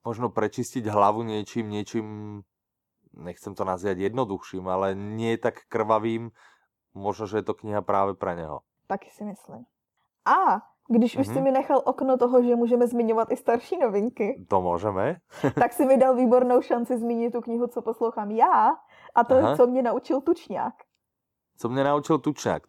možno prečistit hlavu něčím, něčím, nechcem to nazývat jednodušším, ale není tak krvavým, možná, že je to kniha právě pro něho. Taky si myslím. A když mm-hmm. už jsi mi nechal okno toho, že můžeme zmiňovat i starší novinky. To můžeme. tak si mi dal výbornou šanci zmínit tu knihu, co poslouchám já a to, Aha. co mě naučil tučňák. Co mě naučil tučňák?